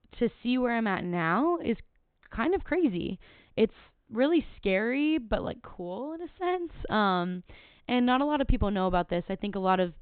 to see where I'm at now is kind of crazy. It's really scary but like cool in a sense. Um and not a lot of people know about this. I think a lot of